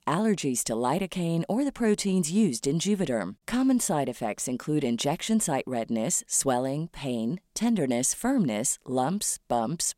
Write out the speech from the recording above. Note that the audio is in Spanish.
allergies to lidocaine or the proteins used in juvederm common side effects include injection site redness swelling pain tenderness firmness lumps bumps